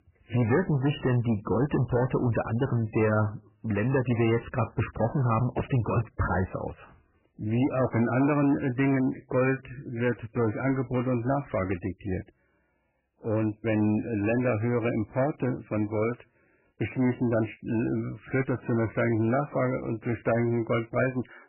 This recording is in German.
Wie wirken sich denn die Goldimporte unter anderem der Länder, die wir jetzt gerade besprochen haben, auf den Goldpreis aus? Wie auch in anderen Dingen, Gold wird durch Angebot und Nachfrage diktiert. Und wenn Länder höhere Importe von Gold beschließen, dann führt das zu einer steigenden Nachfrage und zu steigenden Goldpreisen,